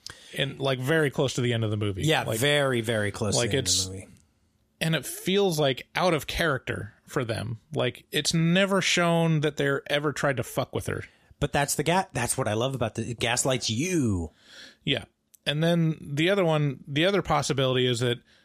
and like very close to the end of the movie. Yeah, like, very very close. Like, to the like end it's. Of the movie and it feels like out of character for them like it's never shown that they're ever tried to fuck with her but that's the gap that's what i love about the it gaslights you yeah and then the other one the other possibility is that